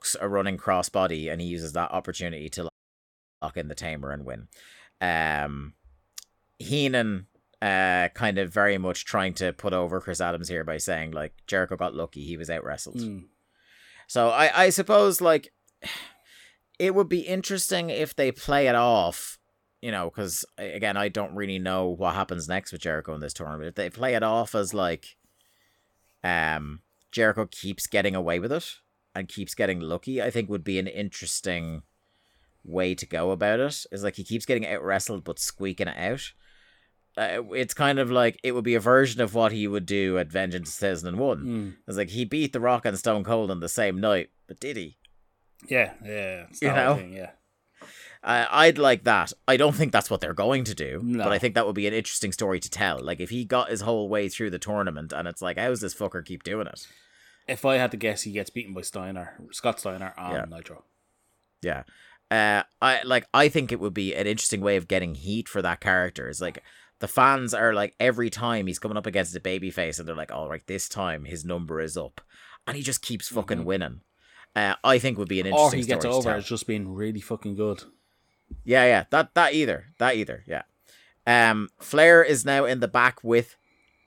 a running crossbody, and he uses that opportunity to lock in the tamer and win. Um. Heenan uh, kind of very much trying to put over Chris Adams here by saying like Jericho got lucky, he was out wrestled. Mm. So I, I suppose like it would be interesting if they play it off, you know, because again I don't really know what happens next with Jericho in this tournament. If they play it off as like, um, Jericho keeps getting away with it and keeps getting lucky, I think would be an interesting way to go about it. Is like he keeps getting out wrestled but squeaking it out. Uh, it's kind of like it would be a version of what he would do at Vengeance two thousand and one. Mm. It's like he beat the Rock and Stone Cold on the same night, but did he? Yeah, yeah, you know, I mean, yeah. Uh, I'd like that. I don't think that's what they're going to do, no. but I think that would be an interesting story to tell. Like if he got his whole way through the tournament, and it's like, how does this fucker keep doing it? If I had to guess, he gets beaten by Steiner, Scott Steiner, on yeah. Nitro. Yeah, uh, I like. I think it would be an interesting way of getting heat for that character. It's like. The fans are like every time he's coming up against a baby face and they're like, "All right, this time his number is up," and he just keeps fucking mm-hmm. winning. Uh, I think would be an interesting. Or he story gets over. Tell. It's just been really fucking good. Yeah, yeah, that that either that either yeah, um, Flair is now in the back with